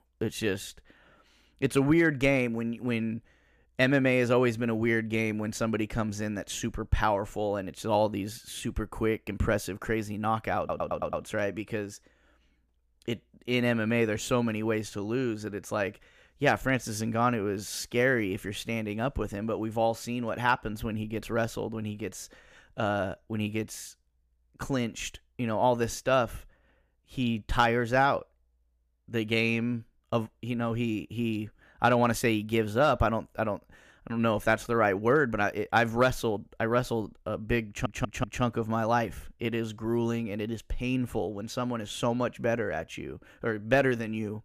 It's just it's a weird game when when MMA has always been a weird game when somebody comes in that's super powerful and it's all these super quick, impressive, crazy knockouts, right? Because it in MMA there's so many ways to lose that it's like yeah, Francis Ngannou it was scary if you're standing up with him, but we've all seen what happens when he gets wrestled, when he gets uh when he gets clinched, you know, all this stuff, he tires out. The game of you know, he he I don't want to say he gives up. I don't I don't I don't know if that's the right word, but I it, I've wrestled I wrestled a big chunk of my life. It is grueling and it is painful when someone is so much better at you or better than you